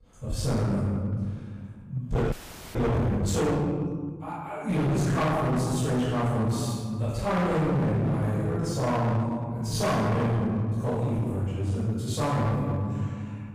of cinema, but the opening so i, I you know this confluence, this strange confluence of timing, and I heard the song it 's a song I knew it's called evil urges, and it's a song I knew,